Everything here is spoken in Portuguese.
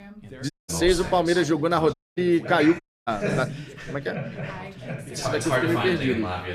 16, o Palmeiras jogou na rodada e caiu para... Pra... Como é que é? Essa daqui eu fiquei meio perdido.